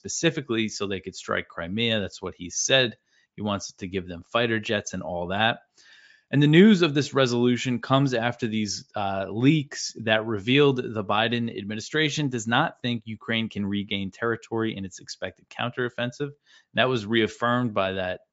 so they could strike Crimea. That's what he said. He wants to give them fighter jets and all that. And the news of this resolution comes after these uh, leaks that revealed the Biden administration does not think Ukraine can regain territory in its expected counteroffensive. And that was reaffirmed by that